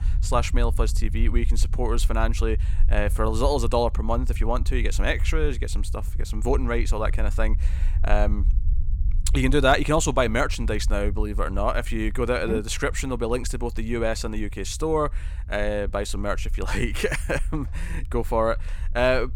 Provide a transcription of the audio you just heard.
slash TV where you can support us financially uh, for as little as a dollar per month if you want to you get some extras you get some stuff you get some voting rights all that kind of thing um you can do that. You can also buy merchandise now, believe it or not. If you go down to mm-hmm. the description, there'll be links to both the US and the UK store. Uh, buy some merch if you like. go for it. Uh,